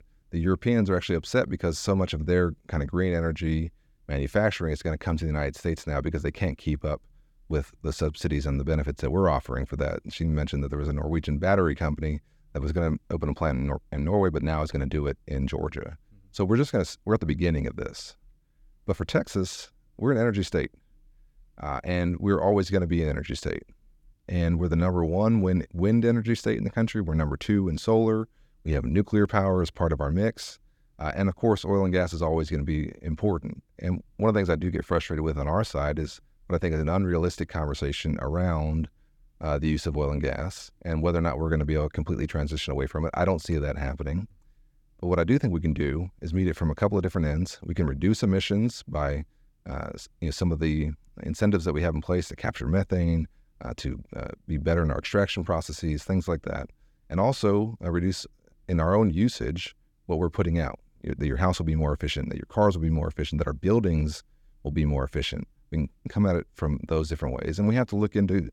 the Europeans are actually upset because so much of their kind of green energy. Manufacturing is going to come to the United States now because they can't keep up with the subsidies and the benefits that we're offering for that. And she mentioned that there was a Norwegian battery company that was going to open a plant in, Nor- in Norway, but now is going to do it in Georgia. So we're just going to, we're at the beginning of this. But for Texas, we're an energy state, uh, and we're always going to be an energy state. And we're the number one wind, wind energy state in the country, we're number two in solar, we have nuclear power as part of our mix. Uh, and of course, oil and gas is always going to be important. And one of the things I do get frustrated with on our side is what I think is an unrealistic conversation around uh, the use of oil and gas and whether or not we're going to be able to completely transition away from it. I don't see that happening. But what I do think we can do is meet it from a couple of different ends. We can reduce emissions by uh, you know, some of the incentives that we have in place to capture methane, uh, to uh, be better in our extraction processes, things like that, and also uh, reduce in our own usage what we're putting out. That your house will be more efficient, that your cars will be more efficient, that our buildings will be more efficient. We can come at it from those different ways. And we have to look into